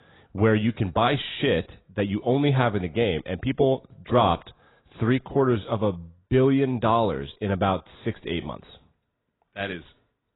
where you can buy shit that you only have in the game and people dropped three quarters of a Billion dollars in about six to eight months. That is